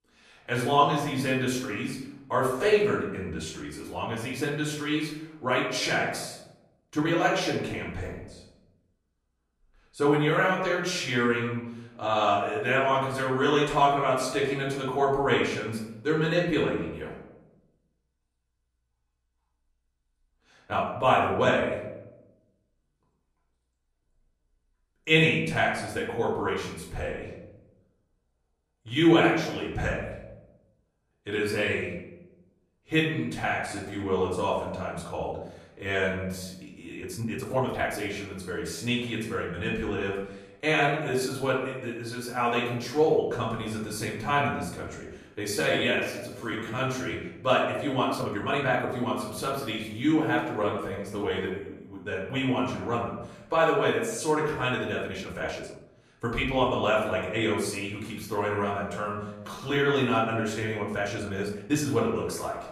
As long as these industries are favored industries. As long as these industries write checks to reelection campaigns. So when you're out there cheering, Uh them on because they're really talking about sticking it to the corporations. They're manipulating you. Now, by the way, any taxes that corporations pay, you actually pay. It is a hidden tax, if you will, it's oftentimes called. And it's it's a form of taxation that's very sneaky, it's very manipulative. And this is, what, this is how they control companies at the same time in this country. They say, yes, it's a free country, but if you want some of your money back or if you want some subsidies, you have to run things the way that, you, that we want you to run them. By the way, that's sort of kind of the definition of fascism. For people on the left, like AOC, who keeps throwing around that term, clearly not understanding what fascism is, this is what it looks like